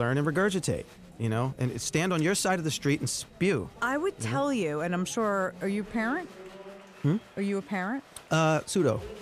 and regurgitate. You know, and stand on your side of the street and spew. I would mm-hmm. tell you, and I'm sure. Are you a parent? Hmm? Are you a parent? Uh, Pseudo.